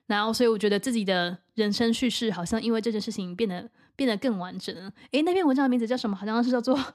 然后，所以我觉得自己的人生叙事好像因为这件事情变得变得更完整。诶，那篇文章的名字叫什么？好像是叫做